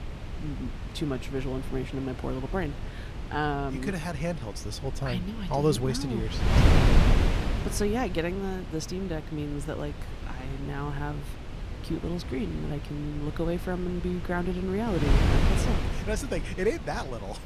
too much visual information in my poor little brain. Um, you could have had handhelds this whole time. I know. I All didn't those wasted know. years. I didn't know. but so yeah, getting the the Steam Deck means that like I now have a cute little screen that I can look away from and be grounded in reality and not get sick. And that's the thing. It ain't that little,